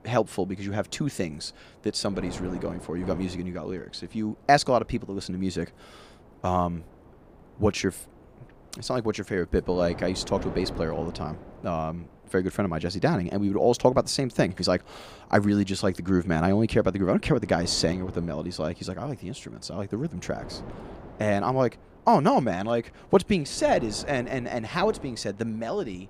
helpful because you have two things that somebody's really going for. You've got music and you got lyrics. If you ask a lot of people to listen to music, um, what's your f- it's not like what's your favorite bit, but like I used to talk to a bass player all the time, um, a very good friend of mine, Jesse Downing, and we would always talk about the same thing. He's like, I really just like the groove, man. I only care about the groove. I don't care what the guy's saying or what the melody's like. He's like, I like the instruments, I like the rhythm tracks. And I'm like, oh no, man. Like what's being said is and, and and how it's being said, the melody